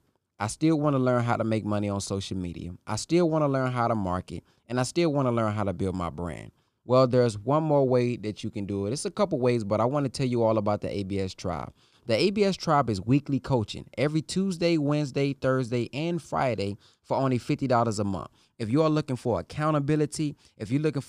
I still want to learn how to make money on social media, I still want to learn how to market, and I still want to learn how to build my brand well there's one more way that you can do it it's a couple ways but i want to tell you all about the abs tribe the abs tribe is weekly coaching every tuesday wednesday thursday and friday for only $50 a month if you are looking for accountability if you're looking